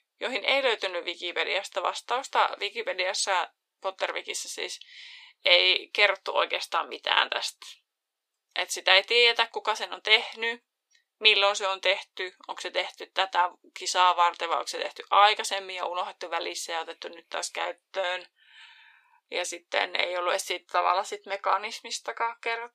joihin ei löytynyt Wikipediasta vastausta. Wikipediassa siis ei kerrottu oikeastaan mitään tästä. Et sitä ei tietä, kuka sen on tehnyt. Milloin se on tehty? Onko se tehty tätä kisaa varten vai onko se tehty aikaisemmin ja unohdettu välissä ja otettu nyt taas käyttöön? Ja sitten ei ollut edes siitä tavallaan sitten mekanismistakaan